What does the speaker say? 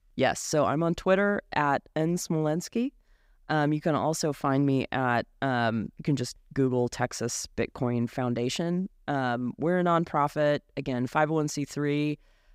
Yes, so I'm on Twitter at nsmolensky. Um, you can also find me at. Um, you can just Google Texas Bitcoin Foundation. Um, we're a nonprofit again, five hundred one C three.